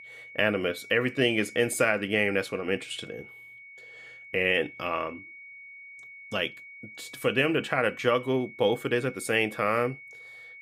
animus. Everything is inside the game. That's what I'm interested in. And, um, like for them to try to juggle both of this at the same time,